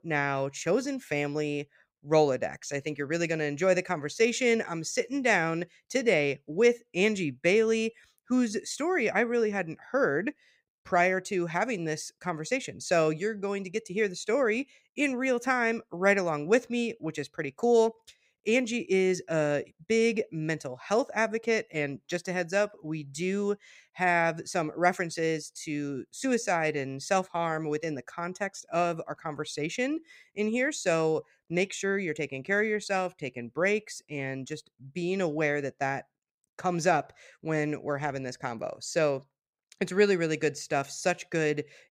Now Chosen Family Rolodex. I think you're really going to enjoy the conversation. I'm sitting down today with Angie Bailey, whose story I really hadn't heard. Prior to having this conversation. So, you're going to get to hear the story in real time right along with me, which is pretty cool. Angie is a big mental health advocate. And just a heads up, we do have some references to suicide and self harm within the context of our conversation in here. So, make sure you're taking care of yourself, taking breaks, and just being aware that that comes up when we're having this combo. So, it's really, really good stuff, such good